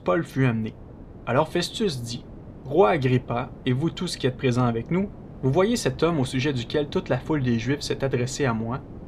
Paul fut amené. Alors Festus dit. Roi Agrippa, et vous tous qui êtes présents avec nous, vous voyez cet homme au sujet duquel toute la foule des Juifs s'est adressée à moi,